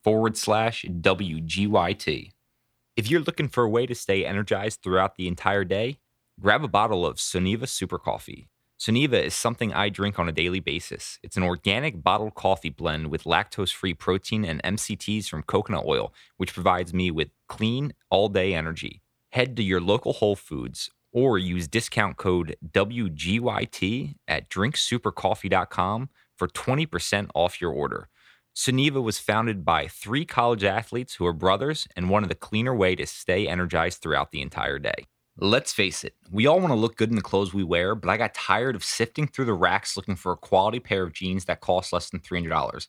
forward slash w g y t if you're looking for a way to stay energized throughout the entire day grab a bottle of suniva super coffee suniva is something i drink on a daily basis it's an organic bottled coffee blend with lactose free protein and mcts from coconut oil which provides me with clean all day energy head to your local whole foods or use discount code WGYT at drinksupercoffee.com for 20% off your order. Suniva was founded by three college athletes who are brothers and wanted a cleaner way to stay energized throughout the entire day. Let's face it, we all want to look good in the clothes we wear, but I got tired of sifting through the racks looking for a quality pair of jeans that cost less than